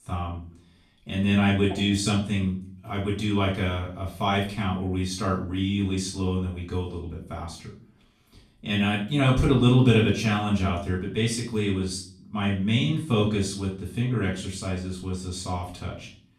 thumb, and then I would okay. do something. I would do like a, a five count where we start really slow and then we go a little bit faster, and I you know I'd put a little bit of a challenge out there. But basically, it was my main focus with the finger exercises was the soft touch,